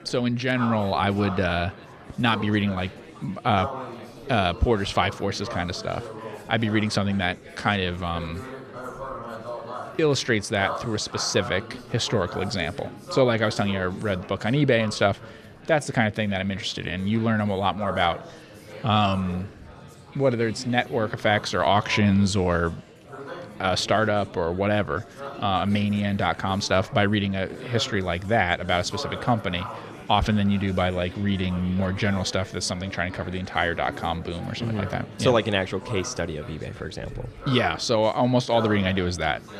So, in general, I would uh, not be reading like uh, uh, Porter's Five Forces kind of stuff. I'd be reading something that kind of. Um, Illustrates that through a specific historical example. So, like I was telling you, I read the book on eBay and stuff. That's the kind of thing that I'm interested in. You learn a lot more about um, whether it's network effects or auctions or a startup or whatever, a uh, mania dot com stuff, by reading a history like that about a specific company, often than you do by like reading more general stuff that's something trying to cover the entire dot com boom or something mm-hmm. like that. Yeah. So, like an actual case study of eBay, for example. Yeah. So, almost all the reading I do is that